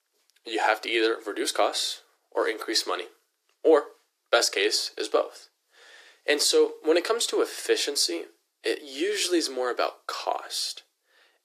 You have to either reduce costs or increase money, or best case is both. And so, when it comes to efficiency, it usually is more about cost.